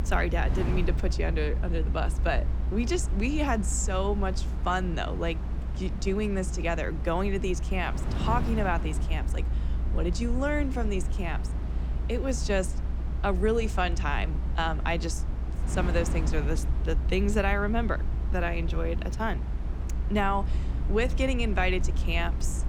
sorry dad didn't mean to put you under under the bus but we just we had so much fun though like doing this together going to these camps talking about these camps like what did you learn from these camps it was just a really fun time. Um, I just some of those things are the the things that I remember that I enjoyed a ton. Now, with getting invited to camps,